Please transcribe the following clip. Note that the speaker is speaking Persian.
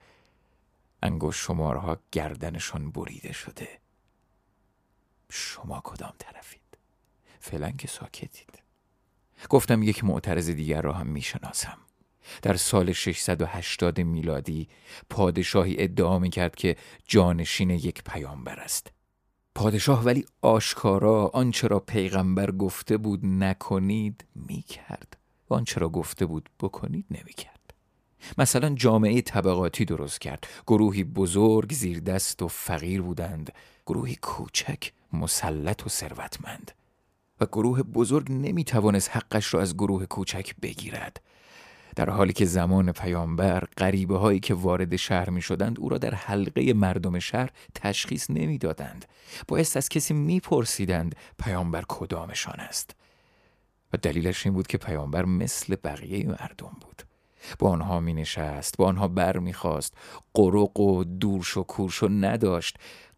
انگوش شمارها گردنشان بریده شده شما کدام طرفید؟ که ساکتید گفتم یک معترض دیگر را هم میشناسم در سال 680 میلادی پادشاهی ادعا میکرد که جانشین یک پیامبر است پادشاه ولی آشکارا آنچرا پیغمبر گفته بود نکنید میکرد آنچرا گفته بود بکنید نمیکرد مثلا جامعه طبقاتی درست کرد گروهی بزرگ زیر دست و فقیر بودند گروهی کوچک مسلط و ثروتمند و گروه بزرگ نمی توانست حقش را از گروه کوچک بگیرد در حالی که زمان پیامبر غریبه هایی که وارد شهر می شدند او را در حلقه مردم شهر تشخیص نمی دادند باعث از کسی می پرسیدند پیامبر کدامشان است و دلیلش این بود که پیامبر مثل بقیه مردم بود با آنها می نشست با آنها بر می خواست و دورش و کورش نداشت